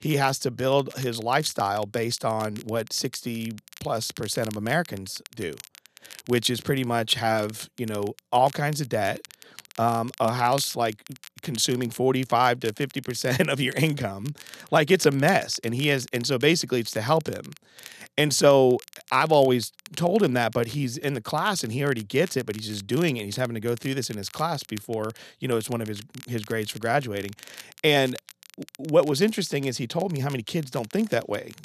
he has to build his lifestyle based on what 60 plus percent of Americans do, which is pretty much have, you know, all kinds of debt. Um, a house like consuming 45 to 50 percent of your income like it's a mess and he has and so basically it's to help him and so i've always told him that but he's in the class and he already gets it but he's just doing it he's having to go through this in his class before you know it's one of his his grades for graduating and what was interesting is he told me how many kids don't think that way